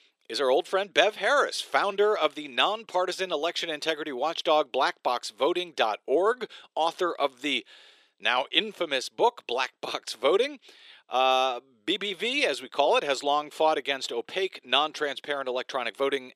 Is our old friend Bev Harris, founder of the nonpartisan election integrity watchdog BlackBoxVoting.org, author of the now infamous book Black Box Voting. Uh, BBV, as we call it, has long fought against opaque, non transparent electronic voting